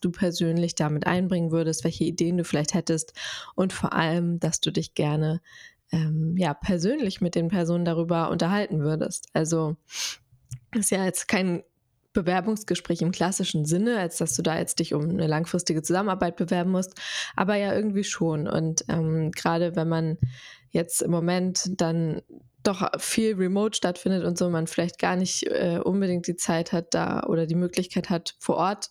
du persönlich damit einbringen würdest, welche Ideen du vielleicht hättest und vor allem, dass du dich gerne ähm, ja persönlich mit den Personen darüber unterhalten würdest. Also ist ja jetzt kein Bewerbungsgespräch im klassischen Sinne, als dass du da jetzt dich um eine langfristige Zusammenarbeit bewerben musst, aber ja irgendwie schon. Und ähm, gerade wenn man jetzt im Moment dann doch viel remote stattfindet und so, man vielleicht gar nicht äh, unbedingt die Zeit hat, da oder die Möglichkeit hat, vor Ort